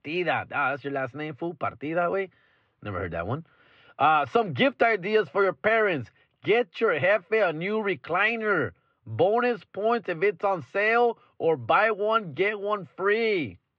Oh, that's your last name, fool? Partida, way. Never heard that one. Uh, some gift ideas for your parents. Get your jefe a new recliner. Bonus points if it's on sale. Or buy one, get one free.